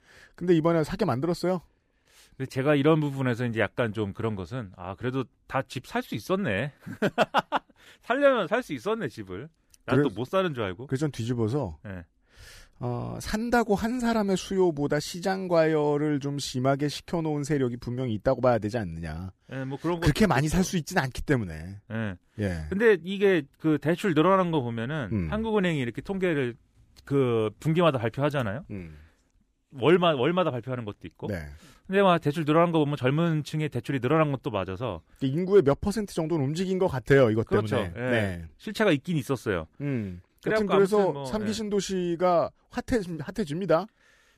근데 이번에 사게 만들었어요? 제가 이런 부분에서 이제 약간 좀 그런 것은, 아, 그래도 다집살수 있었네. 살려면 살수 있었네, 집을. 난또못 사는 줄 알고. 그래서 좀 뒤집어서, 네. 어, 산다고 한 사람의 수요보다 시장과열을 좀 심하게 시켜놓은 세력이 분명히 있다고 봐야 되지 않느냐. 네, 뭐 그런 그렇게 많이 수. 살수있지는 않기 때문에. 네. 네. 근데 이게 그 대출 늘어난 거 보면은, 음. 한국은행이 이렇게 통계를 그 분기마다 발표하잖아요. 음. 월마다 월마다 발표하는 것도 있고. 네. 근데 막 대출 늘어난 거 보면 젊은층의 대출이 늘어난 것도 맞아서 인구의 몇 퍼센트 정도는 움직인 것 같아요 이것 그렇죠. 때문에 네. 네. 실체가 있긴 있었어요. 음. 그래 그래서 뭐, 3기신도시가 네. 핫해, 핫해집니다.